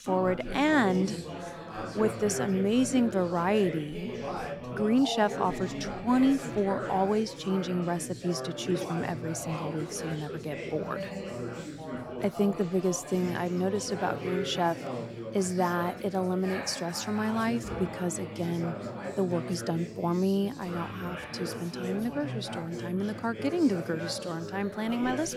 And with this amazing variety, Green Chef offers 24 always changing recipes to choose from every single week so you never get bored. I think the biggest thing I've noticed about Green Chef is that it eliminates stress from my life because, again, the work is done for me. I don't have to spend time in the grocery store and time in the car getting to the grocery store and time planning my